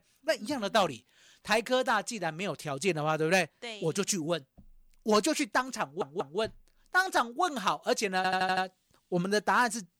？那一样的道理，台科大既然没有条件的话，对不对？对，我就去问，我就去当场问，当场问好，而且呢，我们的答案是